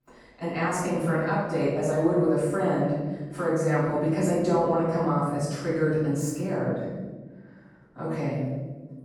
and asking for an update as i would with a friend for example because i don't want to come off as triggered and scared okay